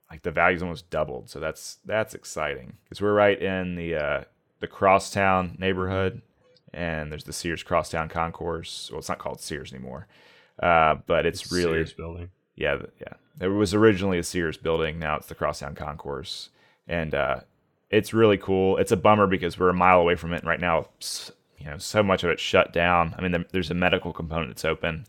like the values almost doubled. So that's, that's exciting because we're right in the, uh, the crosstown neighborhood and there's the Sears crosstown concourse. Well, it's not called Sears anymore. Uh, but it's, it's really, Sears building. Yeah. Yeah. It was originally a Sears building. Now it's the crosstown concourse. And, uh, it's really cool. It's a bummer because we're a mile away from it and right now. You know, so much of it shut down. I mean, there's a medical component that's open,